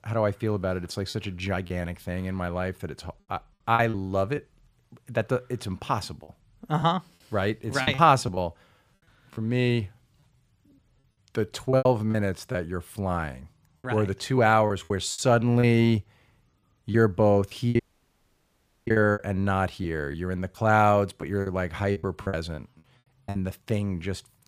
how, how do I feel about it it's like such a gigantic thing in my life that it's I, I love it that the, it's impossible uh huh right it's right. impossible for me the 12 minutes that you're flying right. or the 2 hours where suddenly you're both here and not here you're in the clouds but you're like hyper present and the thing just